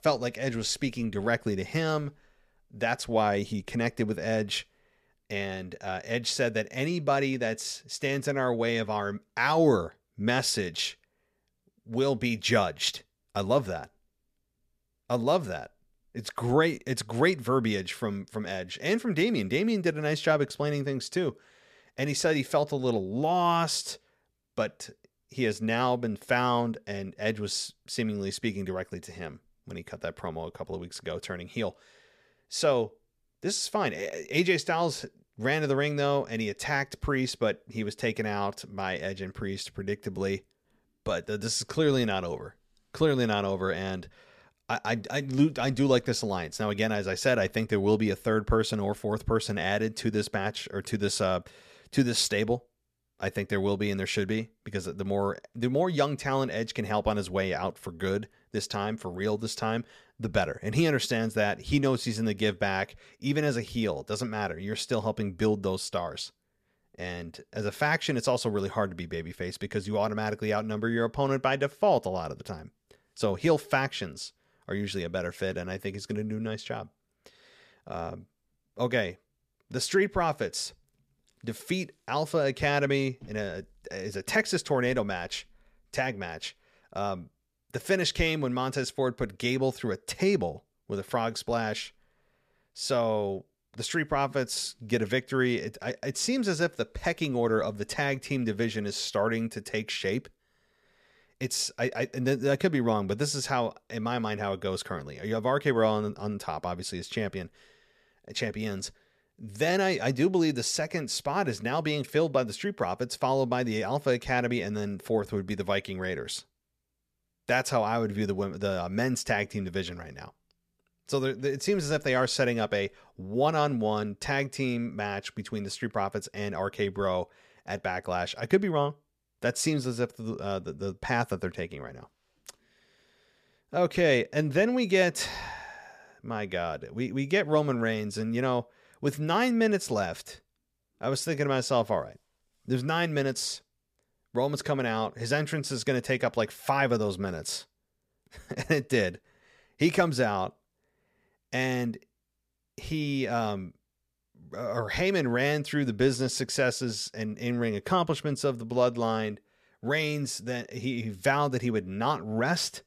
felt like Edge was speaking directly to him, that's why he connected with Edge. And uh, Edge said that anybody that stands in our way of our our message will be judged. I love that. I love that. It's great. It's great verbiage from from Edge and from Damien. Damien did a nice job explaining things too. And he said he felt a little lost, but he has now been found. And Edge was seemingly speaking directly to him when he cut that promo a couple of weeks ago, turning heel. So. This is fine. AJ Styles ran to the ring though, and he attacked Priest, but he was taken out by Edge and Priest, predictably. But this is clearly not over. Clearly not over. And I I, I I do like this alliance. Now again, as I said, I think there will be a third person or fourth person added to this match or to this uh to this stable. I think there will be, and there should be, because the more the more young talent Edge can help on his way out for good this time, for real this time, the better. And he understands that he knows he's in the give back, even as a heel. It doesn't matter; you're still helping build those stars. And as a faction, it's also really hard to be babyface because you automatically outnumber your opponent by default a lot of the time. So heel factions are usually a better fit, and I think he's going to do a nice job. Uh, okay, the Street Profits. Defeat Alpha Academy in a is a Texas tornado match, tag match. Um, the finish came when Montez Ford put Gable through a table with a frog splash. So the Street Profits get a victory. It I, it seems as if the pecking order of the tag team division is starting to take shape. It's I, I and th- I could be wrong, but this is how in my mind how it goes currently. You have R.K. on on top, obviously as champion uh, champions. Then I, I do believe the second spot is now being filled by the Street Profits, followed by the Alpha Academy, and then fourth would be the Viking Raiders. That's how I would view the women, the men's tag team division right now. So there, it seems as if they are setting up a one on one tag team match between the Street Profits and RK Bro at Backlash. I could be wrong. That seems as if the uh, the, the path that they're taking right now. Okay, and then we get my God, we, we get Roman Reigns, and you know. With nine minutes left, I was thinking to myself, all right, there's nine minutes. Roman's coming out. his entrance is going to take up like five of those minutes. and it did. He comes out and he um, or Heyman ran through the business successes and in-ring accomplishments of the bloodline, reigns that he vowed that he would not rest